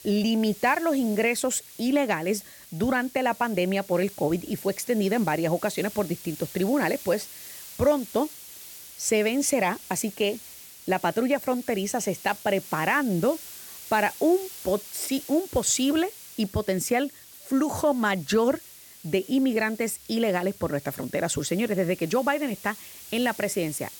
limitar los ingresos ilegales durante la pandemia por el COVID y fue extendida en varias ocasiones por distintos tribunales, pues pronto se vencerá. Así que la patrulla fronteriza se está preparando para un, posi- un posible y potencial flujo mayor de inmigrantes ilegales por nuestra frontera sur. Señores, desde que Joe Biden está en la presidencia,